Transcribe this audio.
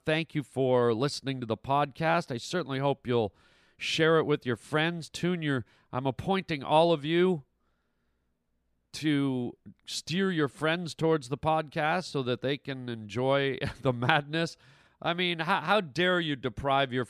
thank you for listening to the podcast. I certainly hope you'll share it with your friends. Tune your. I'm appointing all of you to steer your friends towards the podcast so that they can enjoy the madness. I mean, how, how dare you deprive your